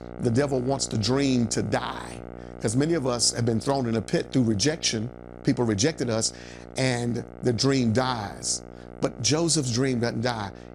the devil wants to dream to die. Because many of us have been thrown in a pit through rejection, people rejected us, and the dream dies. But Joseph's dream doesn't die,